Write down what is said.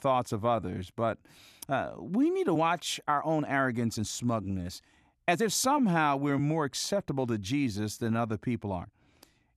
thoughts of others but uh, we need to watch our own arrogance and smugness. As if somehow we're more acceptable to Jesus than other people are.